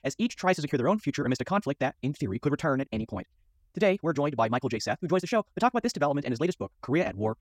as each tries to secure their own future amidst a conflict that in theory could return at any point. Today we're joined by Michael J. Seth who joins the show to talk about this development and his latest book Korea at War